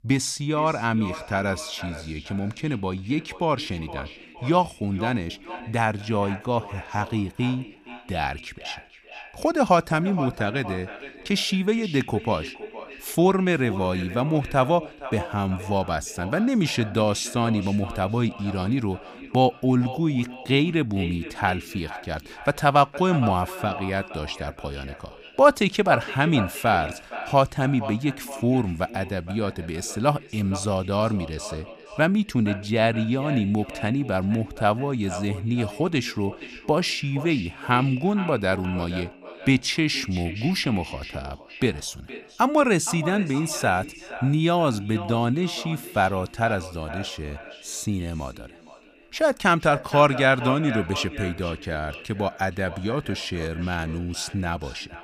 بسیار عمیقتر از چیزیه که ممکنه با یک بار شنیدن یا خوندنش در جایگاه حقیقی درک بشه خود حاتمی معتقده که شیوه دکوپاش فرم روایی و محتوا به هم وابستند و نمیشه داستانی با محتوای ایرانی رو با الگوی غیر بومی تلفیق کرد و توقع موفقیت داشت در پایان کار با که بر همین فرض خاتمی به یک فرم و ادبیات به اصطلاح امضادار میرسه و میتونه جریانی مبتنی بر محتوای ذهنی خودش رو با شیوهی همگون با درون مایه به چشم و گوش مخاطب برسونه اما رسیدن به این سطح نیاز به دانشی فراتر از دانش سینما داره شاید کمتر کارگردانی رو بشه پیدا کرد که با ادبیات و شعر معنوس نباشه